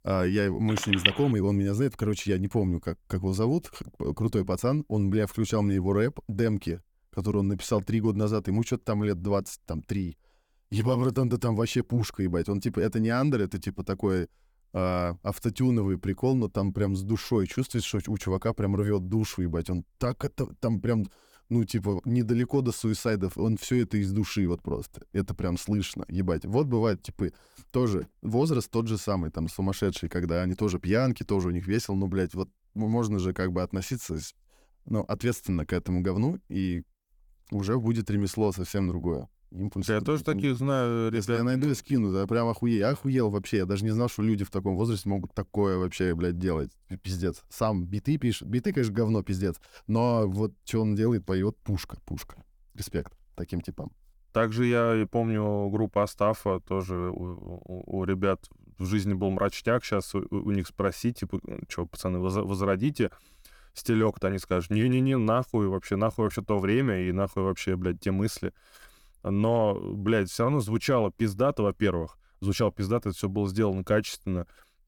я, мы с ним знакомы, он меня знает, короче, я не помню, как, как его зовут, крутой пацан, он, бля, включал мне его рэп, демки, который он написал три года назад, ему что-то там лет 20, там, три. Ебать, братан, да там вообще пушка, ебать. Он, типа, это не Андер, это, типа, такой а, автотюновый прикол, но там прям с душой чувствуется, что у чувака прям рвет душу, ебать. Он так это, там прям, ну, типа, недалеко до суисайдов. Он все это из души, вот просто. Это прям слышно, ебать. Вот бывает, типа, тоже возраст тот же самый, там, сумасшедший, когда они тоже пьянки, тоже у них весело, но, блядь, вот можно же, как бы, относиться... Но ну, ответственно к этому говну и уже будет ремесло совсем другое. Импульс, я это тоже это... такие знаю. Ребята. Если я найду, я скину. Да, прям охуел. Охуел вообще. Я даже не знал, что люди в таком возрасте могут такое вообще, блядь, делать. Пиздец. Сам биты пишет. Биты, конечно, говно, пиздец. Но вот что он делает, поет пушка, пушка. Респект таким типам. Также я помню группу Астафа. тоже у, у-, у ребят в жизни был мрачняк. Сейчас у-, у них спросить, типа, что, пацаны, воз- возродите стелек то они скажут, не, не, не, нахуй вообще, нахуй вообще то время и нахуй вообще, блядь, те мысли, но, блядь, все равно звучало пиздато, во-первых, звучало пиздато, все было сделано качественно